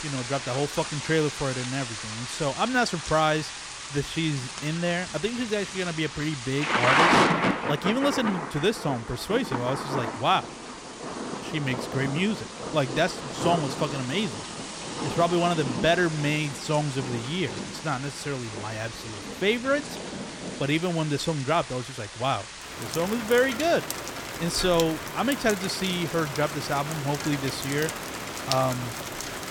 You know, dropped the whole fucking trailer for it and everything. And so I'm not surprised that she's in there. I think she's actually going to be a pretty big artist. Like even listening to this song, "Persuasive," I was just like, "Wow, she makes great music." Like that song was fucking amazing. It's probably one of the better made songs of the year. It's not necessarily my absolute favorite, but even when the song dropped, I was just like, "Wow, this song is very good." And so I'm excited to see her drop this album hopefully this year, Um,